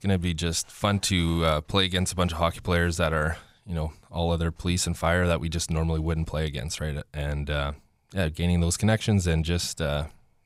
going to be just fun to uh, play against a bunch of hockey players that are you Know all other police and fire that we just normally wouldn't play against, right? And uh, yeah, gaining those connections and just